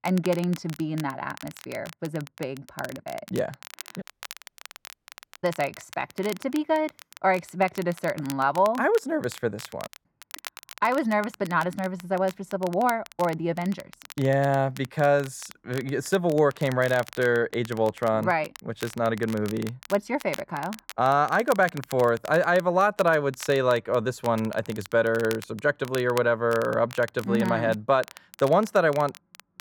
and getting to be in that atmosphere was a big part of it. Yeah this i expected it to be good or i expected a certain level i was nervous for this one i was nervous but not as nervous as i was for civil war or the avengers yeah because civil war came right after age of ultron right which is not a good movie what's your favorite kyle uh, i go back and forth I, I have a lot that i would say like oh this one i think is better subjectively or whatever or objectively mm-hmm. in my head but the ones that i want